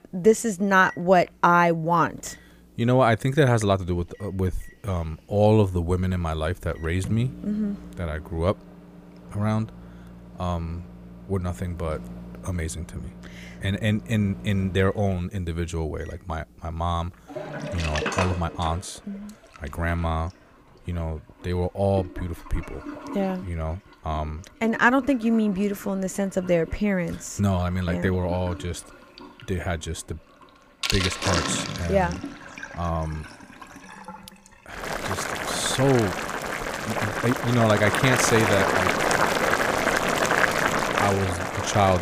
this is this is not what i want you know what i think that has a lot to do with uh, with um all of the women in my life that raised me mm-hmm. that i grew up around um were nothing but amazing to me and in and, in and, and their own individual way like my my mom you know all of my aunts mm-hmm. my grandma you know they were all beautiful people yeah you know um and I don't think you mean beautiful in the sense of their appearance no I mean like yeah. they were all just they had just the biggest hearts and yeah. um just so you know like I can't say that like I was a